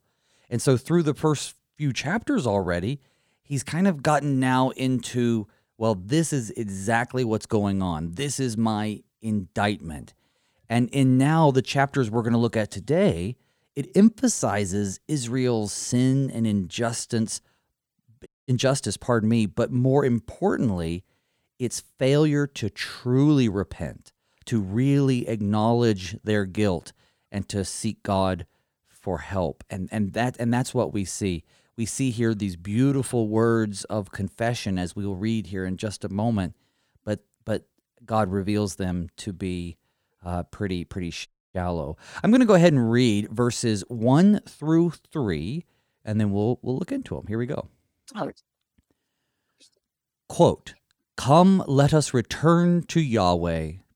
And so, through the first few chapters already, he's kind of gotten now into, well, this is exactly what's going on. This is my indictment. And in now the chapters we're going to look at today, it emphasizes Israel's sin and injustice injustice pardon me but more importantly its failure to truly repent to really acknowledge their guilt and to seek God for help and and that and that's what we see we see here these beautiful words of confession as we will read here in just a moment but but God reveals them to be uh, pretty, pretty shallow. I'm going to go ahead and read verses one through three, and then we'll we'll look into them. Here we go. Oh. quote, "Come, let us return to Yahweh,